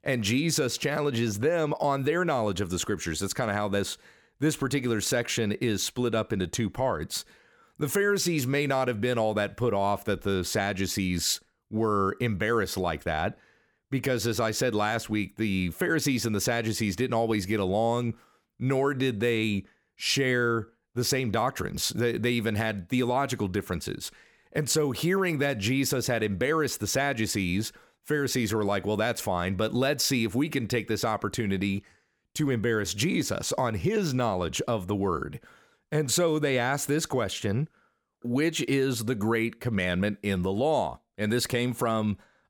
and jesus challenges them on their knowledge of the scriptures that's kind of how this this particular section is split up into two parts the pharisees may not have been all that put off that the sadducees were embarrassed like that because as i said last week the pharisees and the sadducees didn't always get along nor did they share the same doctrines they even had theological differences and so hearing that jesus had embarrassed the sadducees Pharisees were like, well, that's fine, but let's see if we can take this opportunity to embarrass Jesus on his knowledge of the word. And so they asked this question, which is the great commandment in the law? And this came from